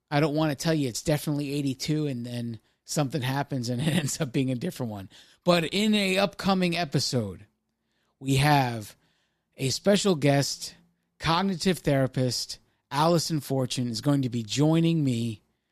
I don't want to tell you it's definitely 82. And then something happens and it ends up being a different one but in a upcoming episode we have a special guest cognitive therapist allison fortune is going to be joining me